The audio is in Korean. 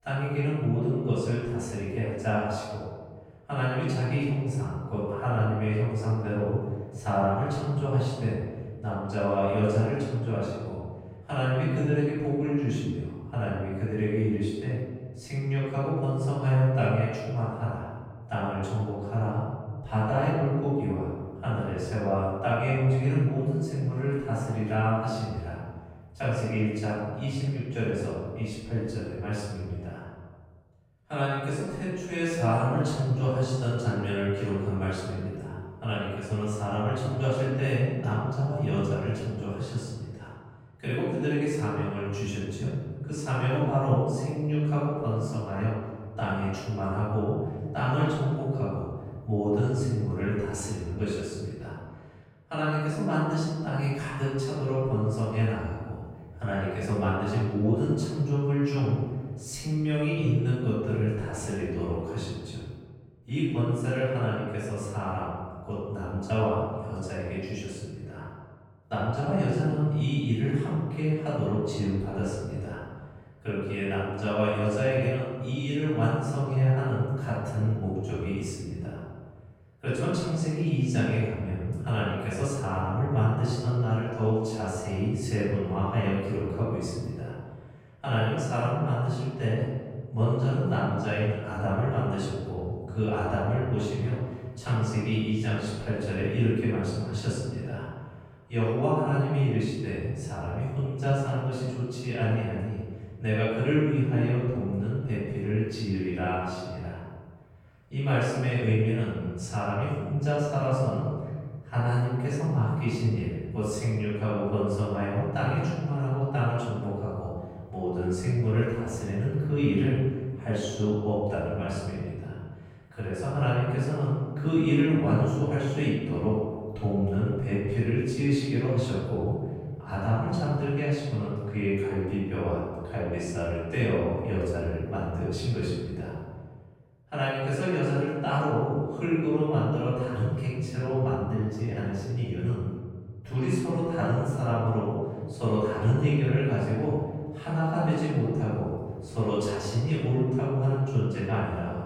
기는 모든 것을 다스리게 하자 하시고 하나님이 자기 형상 곧 하나님의 형상대로 사람을 창조하시되 남자와 여자를 창조하시고 하나님이 그들에게 복을 주시며 하나님이 그들에게 이르시되 생육하고 번성하여 땅에 충만하라 땅을 정복하라 바다의 물고기와 하늘의 새와 땅에 움직이는 모든 생물을 다스리라 하시니라. 장세기 1장 26절에서 28절의 말씀입니다. 하나님께서 태초에 사람을 창조하시던 장면을 기록한 말씀입니다. 하나님께서는 사람을 창조하실 때 남자와 여자를 창조하셨습니다. 그리고 그들에게 사명을 주셨지요. 그 사명은 바로 생육하고 번성하여 땅에 충만하고 땅을 정복하고 모든 생물을 다스리는 것이었습니다. 하나님께서 만드신 땅에 가득 차도록 번성해 나가고, 하나님께서 만드신 모든 창조물 중 생명이 있는 것들을 다스리도록 하셨죠. 이 권세를 하나님께서 사람, 곧 남자와 여자에게 주셨습니다. 남자와 여자는 이 일을 함께 하도록 지음받았습니다. 그렇기에 남자와 여자에게는 이 일을 완성해야 하는 같은 목적이 있습니다. 그렇지만 창세기 2장에 가면 하나님께서 사람을 만드시던 나를 더욱 자세히 세분화하여 기록하고 있습니다. 하나님은 사람을 만드실 때 먼저는 남자인 아담을 만드셨고 그 아담을 보시며 창세기 2장 18절에 이렇게 말씀하셨습니다. 여호와 하나님이 이르시되 사람이 혼자 사는 것이 좋지 아니하니 내가 그를 위하여 돕는 배필을 지으리라 하시니라. 이 말씀의 의미는 사람이 혼자 살아서는 하나님께서 맡기신 일, 곧 생육하고 번성하여 땅에 충만하고 땅을 정복하고 모든 생물을 다스리는 그 일을 할수 없다는 말씀입니다. 그래서 하나님께서는 그 일을 완수할 수 있도록 돕는 배피를 지으시기로 하셨고, 아담을 잠들게 하시고는 그의 갈비뼈와 갈비살을 떼어 여자를 만드신 것입니다. 하나님께서 여자를 따로 흙으로 만들어 다른 객체로 만들지 않으신 이유는 둘이 서로 다른 사람으로 서로 다른 의견을 가지고 하나가 되지 못하고 서로 자신이 옳다고 하는 존재가 아니라